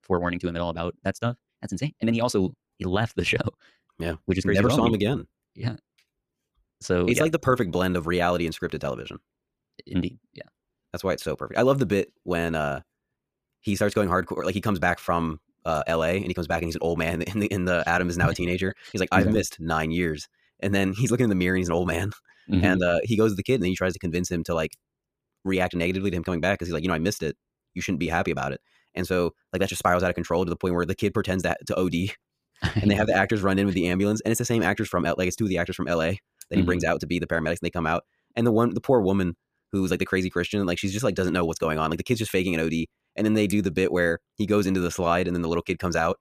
forewarning to him at all about that stuff that's insane and then he also he left the show yeah which is crazy never well. saw him again yeah. So it's yeah. like the perfect blend of reality and scripted television. Indeed. Yeah. That's why it's so perfect. I love the bit when uh he starts going hardcore. Like he comes back from uh LA and he comes back and he's an old man. And in the, in the, in the Adam is now a teenager. he's like, mm-hmm. I've missed nine years. And then he's looking in the mirror and he's an old man. mm-hmm. And uh he goes to the kid and then he tries to convince him to like, react negatively to him coming back because he's like you know i missed it you shouldn't be happy about it and so like that just spirals out of control to the point where the kid pretends that to, to od and yeah. they have the actors run in with the ambulance and it's the same actors from like it's two of the actors from la that he mm-hmm. brings out to be the paramedics and they come out and the one the poor woman who's like the crazy christian like she's just like doesn't know what's going on like the kid's just faking an od and then they do the bit where he goes into the slide and then the little kid comes out.